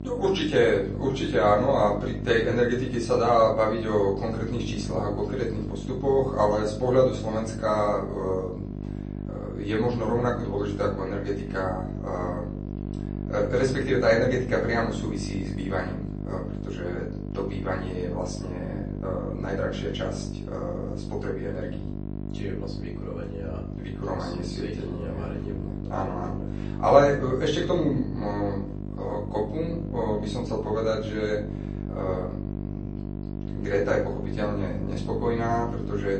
Určite, určite áno a pri tej energetike sa dá baviť o konkrétnych číslach a konkrétnych postupoch, ale z pohľadu Slovenska je možno rovnako dôležitá ako energetika, respektíve tá energetika priamo súvisí s bývaním, pretože to bývanie je vlastne najdrahšia časť spotreby energií. Čiže vlastne vykurovanie a... Vykurovanie vlastne, a a áno. Ale ešte k tomu o, o, kopu o, by som chcel povedať, že... O, Greta je pochopiteľne nespokojná, pretože